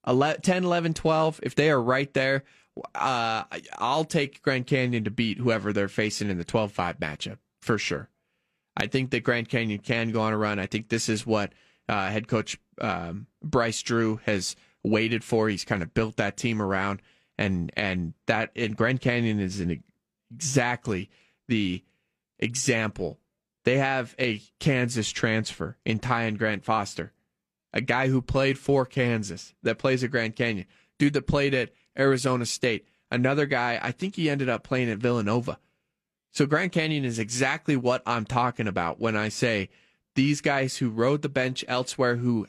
A le- 10, 11, 12, if they are right there. Uh, I'll take Grand Canyon to beat whoever they're facing in the 12-5 matchup for sure. I think that Grand Canyon can go on a run. I think this is what uh, head coach um, Bryce Drew has waited for. He's kind of built that team around, and and that in Grand Canyon is an, exactly the example. They have a Kansas transfer in Ty Grant Foster, a guy who played for Kansas that plays at Grand Canyon. Dude that played at Arizona State. Another guy, I think he ended up playing at Villanova. So, Grand Canyon is exactly what I'm talking about when I say these guys who rode the bench elsewhere, who